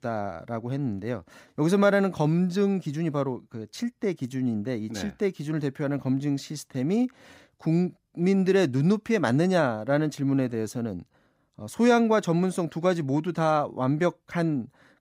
했는데요. 여기서 말하는 검증 기준이 바로 그 7대 기준인데 이 7대 네. 기준을 대표하는 검증 시스템이 국민들의 눈높이에 맞느냐 라는 질문에 대해서는 소양과 전문성 두 가지 모두 다 완벽한